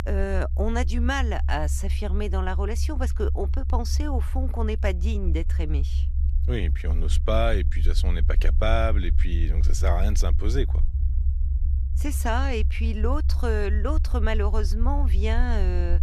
on a du mal à s'affirmer dans la relation parce qu'on peut penser au fond qu'on n'est pas digne d'être aimé. Oui, et puis on n'ose pas, et puis de toute façon, on n'est pas capable, et puis donc ça sert à rien de s'imposer, quoi. C'est ça, et puis l'autre, l'autre malheureusement vient